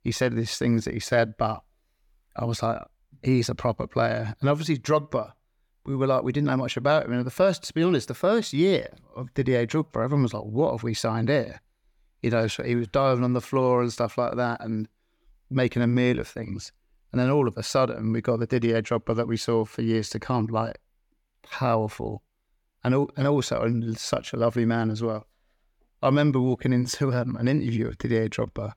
He said these things that he said, but I was like, he's a proper player. And obviously, Drogba, we were like, we didn't know much about him. And the first, to be honest, the first year of Didier Drogba, everyone was like, what have we signed here? You know, so he was diving on the floor and stuff like that, and making a meal of things. And then all of a sudden, we got the Didier Drogba that we saw for years to come, like powerful, and also, and also such a lovely man as well. I remember walking into an interview with Didier Drogba.